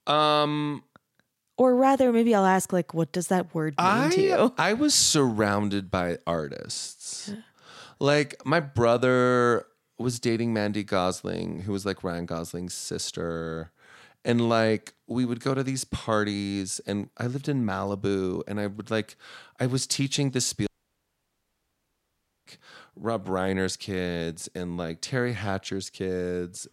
um or rather maybe i'll ask like what does that word mean I, to you okay. i was surrounded by artists yeah. like my brother was dating mandy gosling who was like ryan gosling's sister and like, we would go to these parties, and I lived in Malibu, and I would like, I was teaching the Spielberg's like, Rob Reiner's kids, and like, Terry Hatcher's kids,